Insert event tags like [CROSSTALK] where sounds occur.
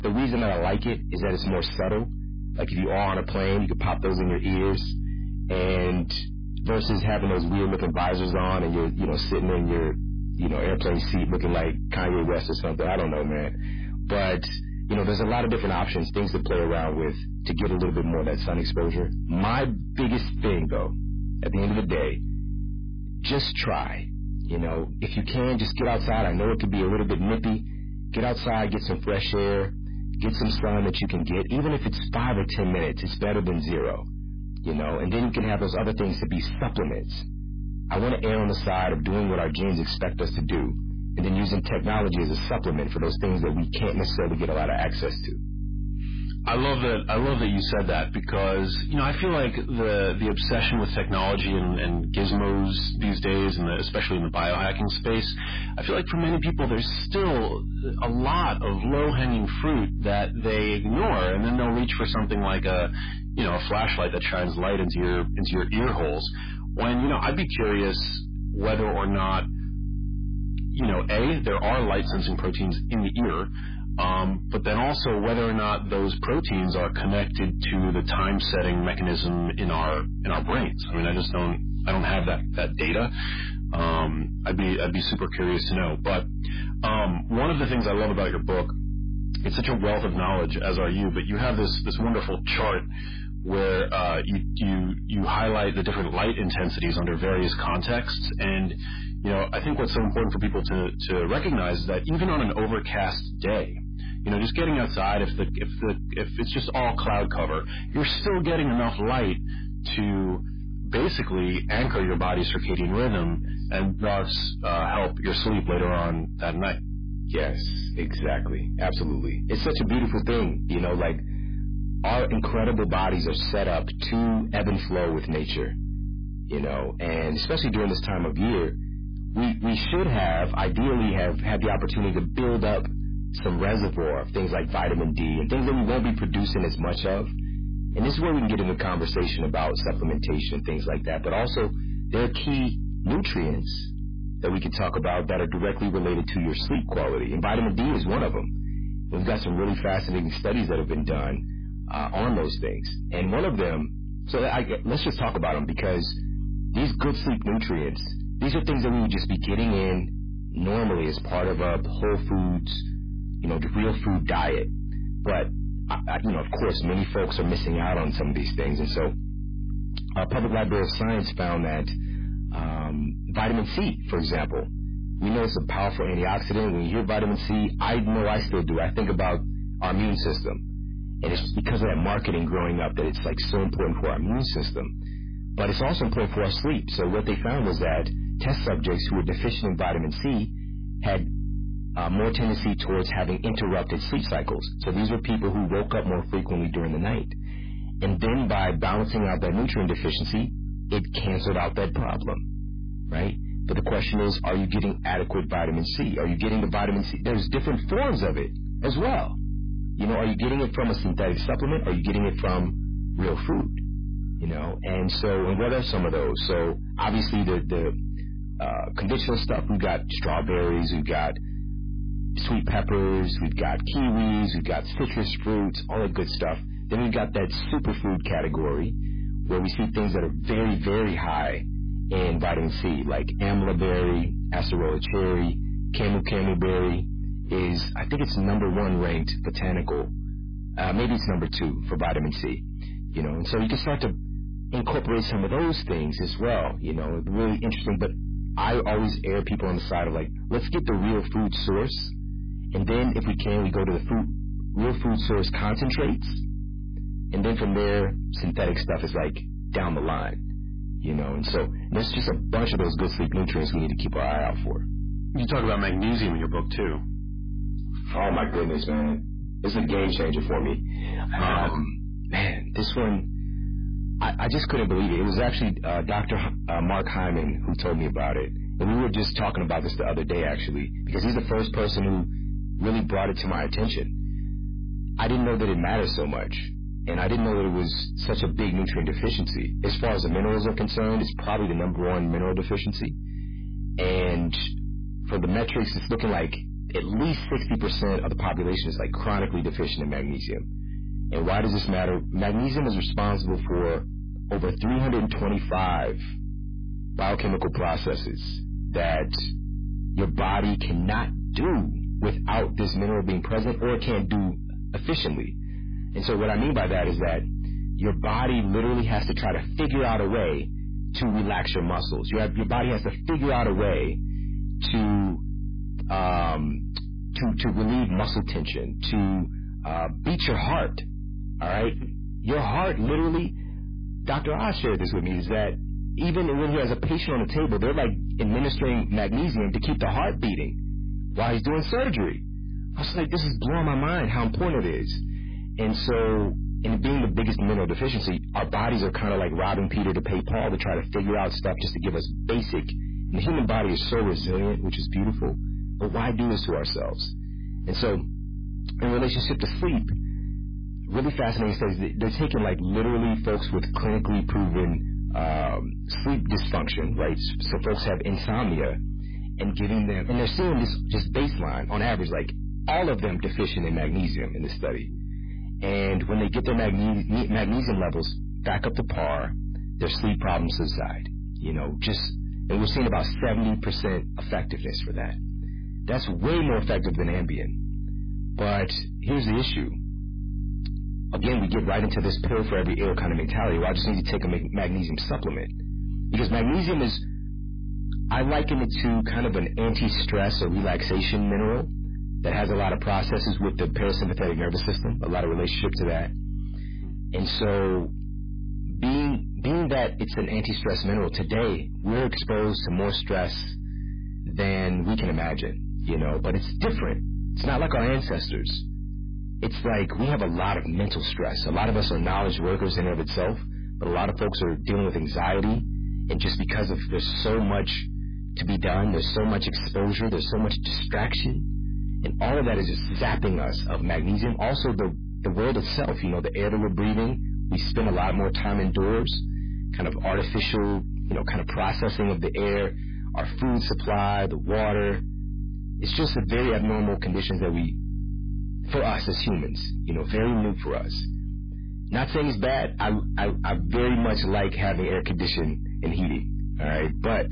the reason that I like it is that it's more subtle. Like, if you are on a plane, you could pop those in your ears. And versus having those weird looking visors on and you're, you know, sitting in your, you know, airplane seat looking like Kanye West or something. I don't know, man. But, you know, there's a lot of different options, things to play around with to get a little bit more of that sun exposure. My biggest thing, though, at the end of the day, just try you know if you can just get outside i know it could be a little bit nippy get outside get some fresh air get some sun that you can get even if it's 5 or 10 minutes it's better than 0 you know and then you can have those other things to be supplements i want to err on the side of doing what our genes expect us to do and then using technology as a supplement for those things that we can't necessarily get a lot of access to I love that. I love that you said that because you know I feel like the the obsession with technology and, and gizmos these days, and the, especially in the biohacking space, I feel like for many people there's still a lot of low hanging fruit that they ignore, and then they'll reach for something like a you know a flashlight that shines light into your into your ear holes. When you know, I'd be curious whether or not you know, a there are light sensing proteins in the ear um but then also whether or not those proteins are connected to the time setting mechanism in our in our brains i mean i just don't i don't have that that data um i'd be i'd be super curious to know but um one of the things i love about your book it's such a wealth of knowledge as are you but you have this this wonderful chart where uh you you you highlight the different light intensities under various contexts and you know i think what's so important for people to to recognize is that even on an overcast day you know, just getting outside. If the if the if it's just all cloud cover, you're still getting enough light to basically anchor your body's circadian rhythm and thus uh, help your sleep later on that night. Yes, exactly. Absolutely, it's such a beautiful thing. You know, like our incredible bodies are set up to ebb and flow with nature. You know, and especially during this time of year, we we should have ideally have had the opportunity to build up. Some reservoir of things like vitamin D and things that we won't be producing as much of. And this is where we can get into the conversation about supplementation and things like that. But also, there are key nutrients that we can talk about that are directly related to your sleep quality. And vitamin D is one of them. We've got some really fascinating studies that have been done uh, on those things. And one of them, so I, let's just talk about them because these good sleep nutrients, these are things that we would just be getting in normally as part of a whole foods. You know, the real food diet. But, I, I, you know, of course, many folks are missing out on some of these things. And so, a public library of science found that um, vitamin C, for example, we know it's a powerful antioxidant. When we hear vitamin C, I know I still do. I think about our immune system. And it's just because of that marketing growing up that it's like so important for our immune system, but it's also important for our sleep. So, what they found was that test subjects who were deficient in vitamin C had. Uh, more tendency towards having interrupted sleep cycles so these were people who woke up more frequently during the night and then by balancing out that nutrient deficiency it cancelled out that problem right but the question is are you getting adequate vitamin c are you getting the vitamin c there's different forms of it as well you know are you getting it from a synthetic supplement or are you getting it from real food you know and so and what are some of those so obviously the the uh, conventional stuff we've got strawberries we've got Sweet peppers, we've got kiwis, we've got citrus fruits, all that good stuff. Then we've got that superfood category where we see things that are very, very high in vitamin C, like amla berry, acerola cherry, camu camu berry is, I think it's number one ranked botanical. Uh, maybe it's number two for vitamin C, you know? And so you can start to incorporate some of those things as well, you know? Really interesting, but I always air people on the side of like, let's get the real food source. And then, if we can, we go to the food, real food source concentrates, and then from there, synthetic stuff is like down the line, you know. And so, and there's just a bunch of those good sleep nutrients we need to keep our eye out for. You talk about magnesium in your book too. Oh my goodness, man, it's a game changer for me. Um, [LAUGHS] man, this one, I I just couldn't believe it. It was actually uh, Doctor H- uh, Mark Hyman who told me about it, and we were just talking about this the other day, actually, because he's the first person who really brought it to my attention i didn't know that it mattered so much and i didn't know that it was such a big nutrient deficiency as far as the minerals are concerned it's probably the number one mineral deficiency and from the metrics it's looking like at least 60% of the population is like chronically deficient in magnesium and why does this matter magnesium is responsible for over 325 biochemical processes that your body cannot do Without this mineral being present, or it can't do efficiently. And so, what I mean by that is that your body literally has to try to figure out a way to relax your muscles. Your, your body has to figure out a way to, um, to, to relieve muscle tension, to uh, beat your heart. All right. Your heart literally, Dr. Oz shared this with me is that even when he has a patient on the table, they're like administering magnesium to keep the heart beating. While he's doing surgery, I was like, this is blowing my mind. how important it is. And so, and it being the biggest mineral deficiency, our bodies are kind of like robbing Peter to pay Paul to try to figure out stuff just to give us basic. And the human body is so resilient, which is beautiful. But why do this to ourselves? And so in relationship to sleep, really fascinating studies, they're taking like literally folks with clinically proven um, sleep dysfunction, right? So folks have insomnia. And giving them, and they're seeing this just baseline on average, like all of them deficient in magnesium in this study. And when they get their magne, magnesium levels back up to par, their sleep problems subside. You know, just, and we're seeing about seventy percent effectiveness for that. That's way more effective than Ambien. But here's the issue. Again, we get right into this pill for every ill kind of mentality. Well, I just need to take a magnesium supplement because magnesium is. I liken it to kind of an anti-stress or relaxation mineral that has a lot of processes with the parasympathetic nervous system, a lot of relationship to that. And so being being that it's an anti-stress mineral, today we're exposed to more stress than we can imagine, you know, but it's different. It's not like our ancestors. It's like we have a lot of mental stress. A lot of us are knowledge workers in and of itself, but a lot of folks are dealing with anxiety. And just because of there's so much. To be done. There's so much exposure. There's so much distraction, and all of that is just zapping us of magnesium. Also, the the world itself. You know, the air that we're breathing. We spend a lot more time indoors. Kind of artificial. You know, kind of processing of the air. Our food supply. The water. It's just a very abnormal conditions that we, for us as humans. You know, very new for us. Not saying it's bad. I I, I very much like having air conditioning and heating. All right. But